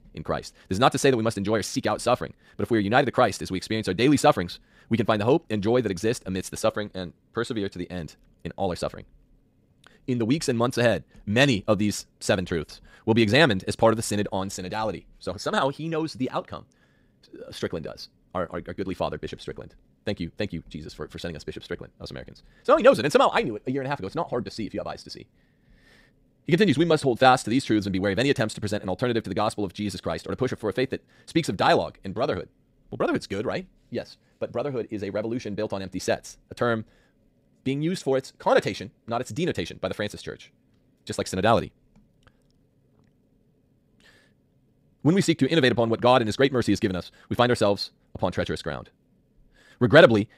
in Christ. This is not to say that we must enjoy or seek out suffering, but if we are united to Christ as we experience our daily sufferings, we can find the hope and joy that exist amidst the suffering and persevere to the end in all our suffering in the weeks and months ahead many of these seven truths will be examined as part of the synod on synodality. so somehow he knows the outcome strickland does our, our, our goodly father bishop strickland thank you thank you jesus for, for sending us bishop strickland us americans so he knows it and somehow i knew it a year and a half ago it's not hard to see if you have eyes to see. He continues, we must hold fast to these truths and be wary of any attempts to present an alternative to the gospel of Jesus Christ or to push for a faith that speaks of dialogue and brotherhood. Well, brotherhood's good, right? Yes. But brotherhood is a revolution built on empty sets, a term being used for its connotation, not its denotation by the Francis Church. Just like synodality When we seek to innovate upon what God and His great mercy has given us, we find ourselves upon treacherous ground. Regrettably,